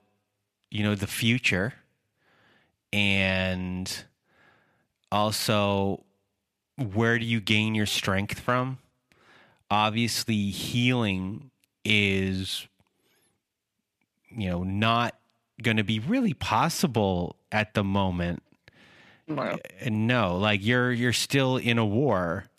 you know the future, and also where do you gain your strength from? Obviously, healing is you know not going to be really possible at the moment. No. no, like you're you're still in a war.